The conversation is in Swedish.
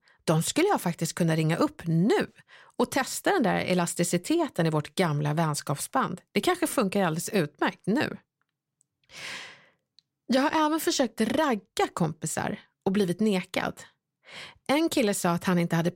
de skulle jag faktiskt kunna ringa upp nu och testa den där elasticiteten i vårt gamla vänskapsband. Det kanske funkar alldeles utmärkt nu. Jag har även försökt ragga kompisar och blivit nekad. En kille sa att han inte hade